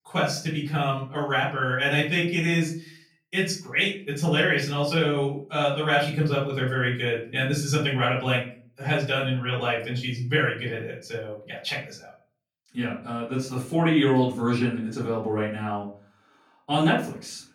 quest to become a rapper. And I think it is, it's great. It's hilarious, and also uh, the rap she comes up with are very good. And this is something Rada Blank has done in real life, and she's very good at it. So yeah, check this out. Yeah, uh, that's the forty year old version. It's available right now on Netflix.